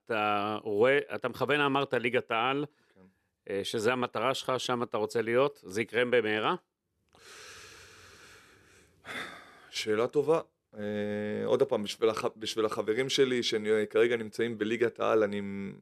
רואה, אתה מכוון, אמרת ליגת העל, כן. שזה המטרה שלך, שם אתה רוצה להיות, זה יקרה במהרה? שאלה טובה. Uh, עוד פעם בשביל, הח, בשביל החברים שלי שכרגע נמצאים בליגת העל אני